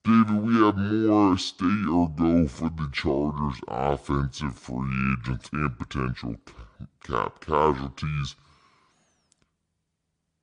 David, we have more stay or go for the Chargers offensive free agents and potential cap casualties.